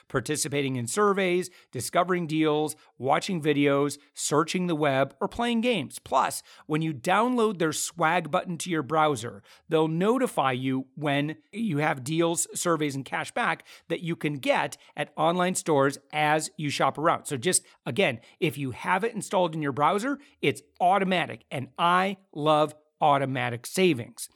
participating in surveys, discovering deals, watching videos, searching the web, or playing games. Plus, when you download their swag button to your browser, they'll notify you when you have deals, surveys, and cash back that you can get at online stores as you shop around. So, just again, if you have it installed in your browser, it's automatic, and I love automatic savings.